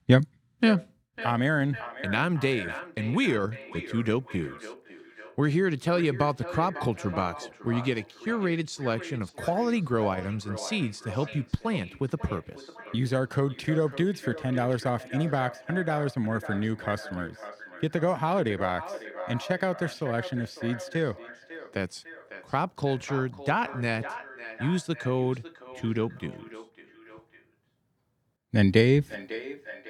Yep. Yeah. I'm Aaron. And I'm Dave. And we are the two dope dudes we're here to tell you about the crop culture box where you get a curated selection of quality grow items and seeds to help you plant with a purpose use our code two dope dudes for $10 off any box $100 or more for new customers get the goat holiday box and check out their selection of seeds too that's cropculture.net use the code two dope dudes then dave